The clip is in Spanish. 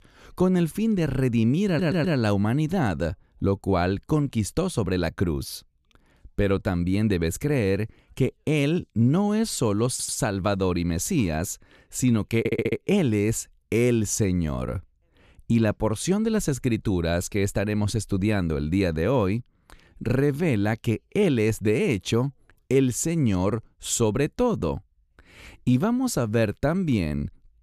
con el fin de redimir a la humanidad, lo cual conquistó sobre la cruz. Pero también debes creer que Él no es solo Salvador y Mesías, sino que Él es el Señor. Y la porción de las escrituras que estaremos estudiando el día de hoy revela que Él es de hecho el Señor sobre todo. Y vamos a ver también